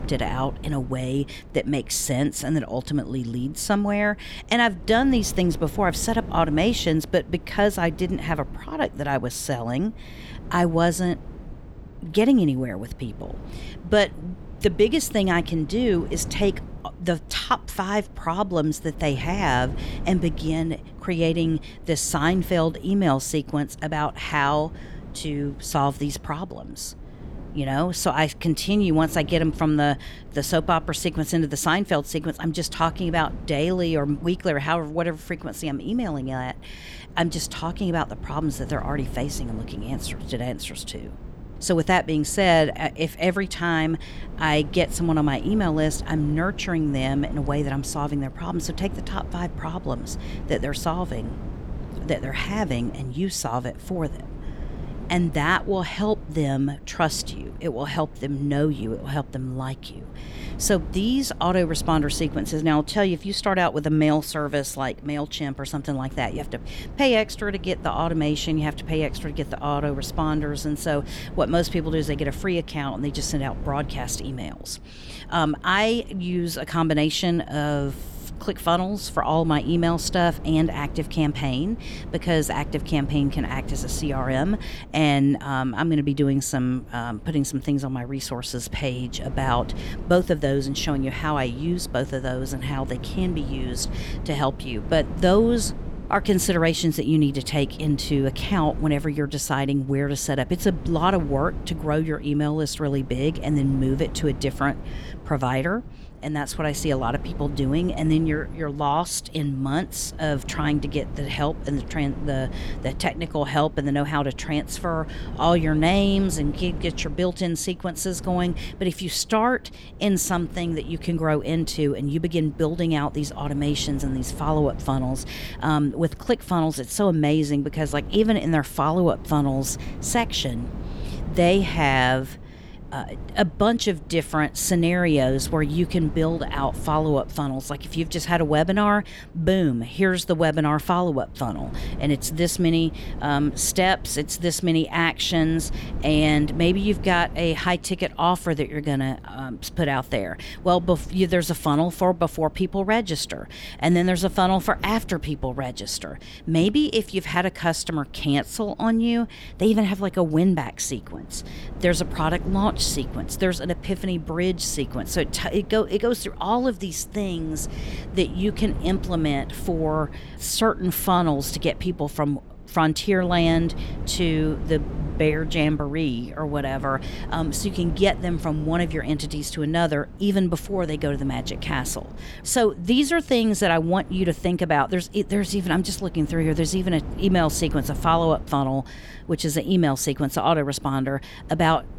it out in a way that makes sense and that ultimately leads somewhere. And I've done these things before. I've set up automations, but because I didn't have a product that I was selling, I wasn't getting anywhere with people. But the biggest thing I can do is take the top five problems that they have and begin creating this Seinfeld email sequence about how to solve these problems. You know, so I continue once I get them from the the soap opera sequence into the Seinfeld sequence, I'm just talking about daily or weekly or however whatever frequency I'm emailing at. I'm just talking about the problems that they're already facing and looking answers to answers to. So, with that being said, if every time I get someone on my email list, I'm nurturing them in a way that I'm solving their problems. So, take the top five problems that they're solving, that they're having, and you solve it for them. And that will help them trust you. It will help them know you. It will help them like you. So, these autoresponder sequences now, I'll tell you if you start out with a mail service like MailChimp or something like that, you have to pay extra to get the automation. You have to pay extra to get the autoresponders. And so, what most people do is they get a free account and they just send out broadcast emails. Um, I use a combination of click funnels for all my email stuff and active campaign because active campaign can act as a crm and um, i'm going to be doing some um, putting some things on my resources page about both of those and showing you how i use both of those and how they can be used to help you but those are considerations that you need to take into account whenever you're deciding where to set up it's a lot of work to grow your email list really big and then move it to a different provider and that's what i see a lot of people doing and then you're you're lost in months of trying to get the help and the, tra- the the technical help and the know-how to transfer all your names and get get your built-in sequences going but if you start in something that you can grow into and you begin building out these automations and these follow-up funnels um, with click funnels it's so amazing because like even in their follow-up funnels section they have uh, a bunch of different scenarios where you can build out follow up funnels. Like if you've just had a webinar, boom, here's the webinar follow up funnel. And it's this many um, steps, it's this many actions. And maybe you've got a high ticket offer that you're going to um, put out there. Well, bef- you, there's a funnel for before people register. And then there's a funnel for after people register. Maybe if you've had a customer cancel on you, they even have like a win back sequence. There's a product launch. Sequence. There's an epiphany bridge sequence. So it, t- it go it goes through all of these things that you can implement for certain funnels to get people from Frontierland to the bear jamboree or whatever. Um, so you can get them from one of your entities to another, even before they go to the magic castle. So these are things that I want you to think about. There's there's even I'm just looking through here. There's even an email sequence, a follow up funnel, which is an email sequence, an autoresponder about.